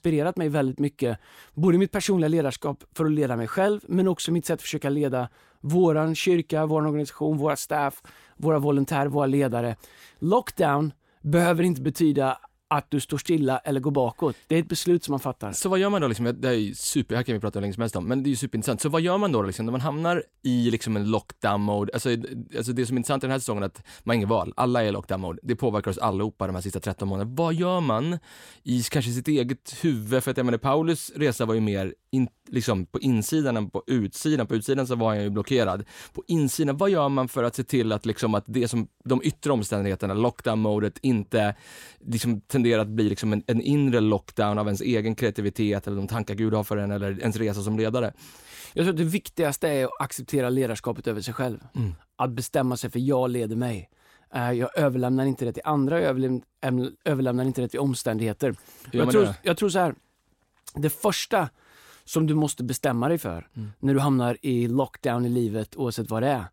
mig väldigt mycket. Både mitt personliga ledarskap för att leda mig själv men också mitt sätt att försöka leda vår kyrka, vår organisation, våra staff, våra volontärer, våra ledare. Lockdown behöver inte betyda att du står stilla eller går bakåt. Det är ett beslut som man fattar. Så vad gör man då, liksom, det är ju super, här kan vi prata hur länge som helst om, men det är ju superintressant. Så vad gör man då liksom när man hamnar i liksom en lockdown-mode, alltså, alltså det som är intressant i den här säsongen är att man har inget val, alla är i lockdown-mode. Det påverkar oss allihopa de här sista 13 månaderna. Vad gör man i kanske sitt eget huvud? För att jag menar, Paulus resa var ju mer in, liksom, på insidan på utsidan. På utsidan så var jag ju blockerad. På insidan, vad gör man för att se till att, liksom, att det som, de yttre omständigheterna, lockdown modet, inte liksom, tenderar att bli liksom, en, en inre lockdown av ens egen kreativitet eller de tankar Gud har för en eller ens resa som ledare. Jag tror att det viktigaste är att acceptera ledarskapet över sig själv. Mm. Att bestämma sig för jag leder mig. Uh, jag överlämnar inte det till andra, jag överlämnar inte det till omständigheter. Ja, men, jag, tror, ja. jag tror så här, det första som du måste bestämma dig för mm. när du hamnar i lockdown i livet, oavsett vad det är.